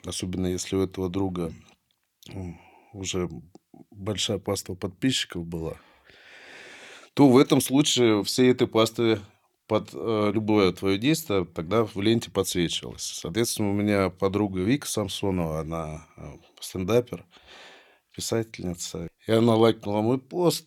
особенно если у этого друга уже большая паста подписчиков была, то в этом случае все этой пастой под любое твое действие тогда в ленте подсвечивалось. Соответственно, у меня подруга Вика Самсонова, она стендапер писательница и она лайкнула мой